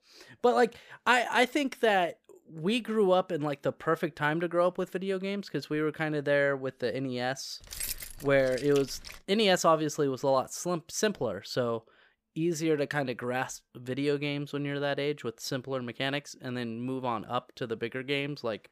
but like i i think that we grew up in like the perfect time to grow up with video games because we were kind of there with the nes where it was NES obviously was a lot simpler, so easier to kind of grasp video games when you're that age with simpler mechanics and then move on up to the bigger games like